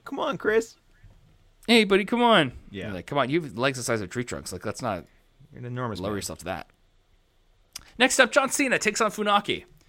Come on, Chris. Hey, buddy, come on. Yeah. Like, come on. You have legs the size of tree trunks. Like, that's not. You're an enormous Lower party. yourself to that. Next up, John Cena takes on Funaki.